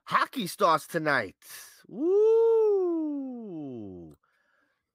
Hockey starts tonight. Woo!